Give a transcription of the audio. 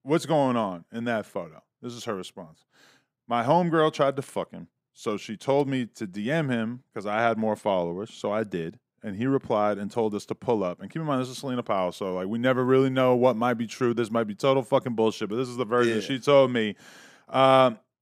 what's going on in that photo? This is her response. My homegirl tried to fuck him. So she told me to DM him because I had more followers. So I did. And he replied and told us to pull up. And keep in mind, this is Selena Powell. So, like, we never really know what might be true. This might be total fucking bullshit, but this is the version yeah. she told me. Um,